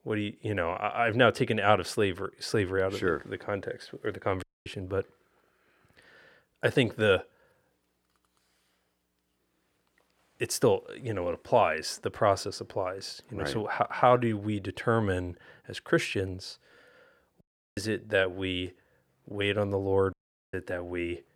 What do you? You know, I, I've now taken out of slavery, slavery out of sure. the, the context or the conversation, but I think the. It still you know it applies, the process applies, you know right. so h- how do we determine as Christians is it that we wait on the Lord, it that we